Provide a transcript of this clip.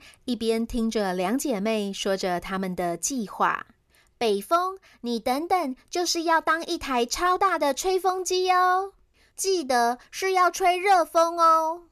，一边听着两姐妹说着他们的计划。北风，你等等，就是要当一台超大的吹风机哦！记得是要吹热风哦